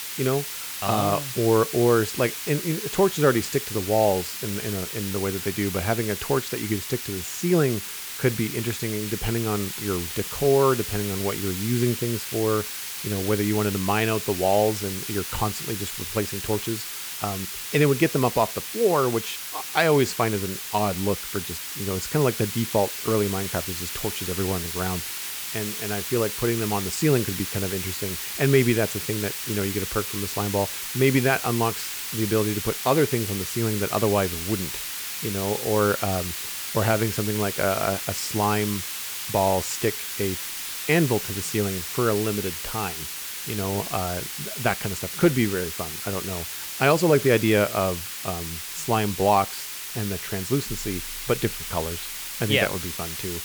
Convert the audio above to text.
you know, uh. Uh, or or like, and, and torches already stick to the walls in in a, in the way that they do, but having a torch that you could stick to the ceiling could be interesting depending on your decor depending on what you're using things for you know whether you wanted to mine out the walls and you're constantly just replacing torches um, and it would get them up off the floor which i always find is an odd look for just you know it's kind of like the default early minecraft just is just torches everywhere on the ground and and i feel like putting them on the ceiling could be kind of interesting and maybe that's a thing that you know you get a perk from a slime ball maybe that unlocks the ability to put other things on the ceiling that otherwise wouldn't you know, or um, or having something like a, a slime ball stick a anvil to the ceiling for a limited time. You know, uh, th- that kind of stuff could be really fun. I don't know. I also like the idea of um, slime blocks and the translucency, but different colors. I think yeah. that would be fun too.